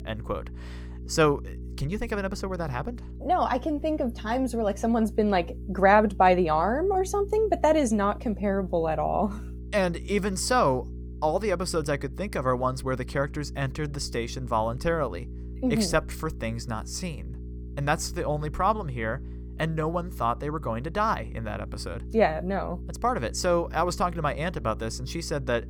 End quote so can you think of an episode where that happened no i can think of times where like someone's been like grabbed by the arm or something but that is not comparable at all and even so all the episodes i could think of are ones where the characters entered the station voluntarily mm-hmm. except for things not seen and that's the only problem here and no one thought they were going to die in that episode yeah no that's part of it so i was talking to my aunt about this and she said that